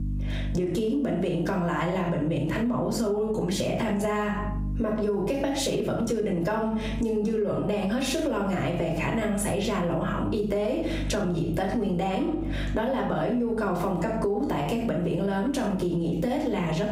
Dự kiến bệnh viện còn lại là Bệnh viện Thánh Mẫu Seoul cũng sẽ tham gia. Mặc dù các bác sĩ vẫn chưa đình công, nhưng dư luận đang hết sức lo ngại về khả năng xảy ra lỗ hỏng y tế trong dịp Tết nguyên đáng đó là bởi nhu cầu phòng cấp cứu tại các bệnh viện lớn trong kỳ nghỉ Tết là rất